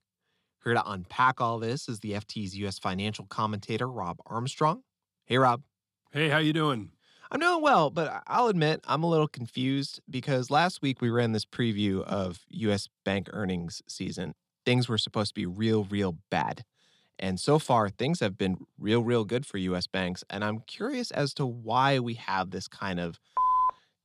Here to unpack all this is the FT's U.S. financial commentator Rob Armstrong. Hey, Rob. Hey, how you doing? I'm doing well, but I'll admit I'm a little confused because last week we ran this preview of U.S. bank earnings season. Things were supposed to be real, real bad. And so far, things have been real, real good for US banks. And I'm curious as to why we have this kind of